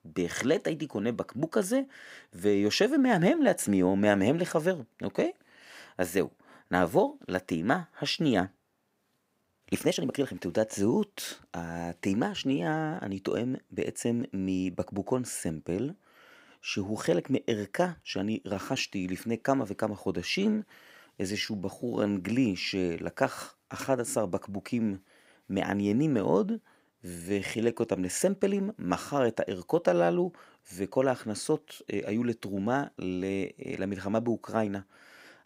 בהחלט הייתי קונה בקבוק כזה ויושב ומהמהם לעצמי או מהמהם לחבר, אוקיי? אז זהו, נעבור לטעימה השנייה. לפני שאני מקריא לכם תעודת זהות, הטעימה השנייה אני טועם בעצם מבקבוקון סמפל. שהוא חלק מערכה שאני רכשתי לפני כמה וכמה חודשים, איזשהו בחור אנגלי שלקח 11 בקבוקים מעניינים מאוד וחילק אותם לסמפלים, מכר את הערכות הללו וכל ההכנסות היו לתרומה למלחמה באוקראינה.